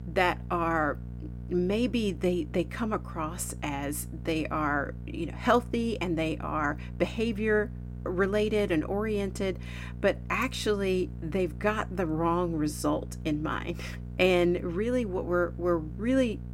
that are maybe they they come across as they are you know healthy and they are behavior related and oriented but actually they've got the wrong result in mind and really what we're we're really